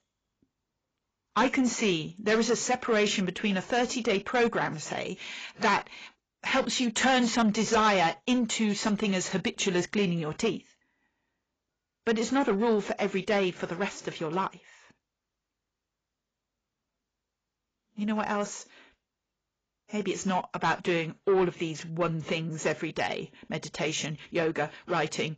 i can see there is a separation between a 30 day program say that helps you turn some desire into something as habitual as cleaning your teeth but it's not a rule for every day for the rest of your life you know what else maybe it's not about doing all of these one things every day meditation yoga writing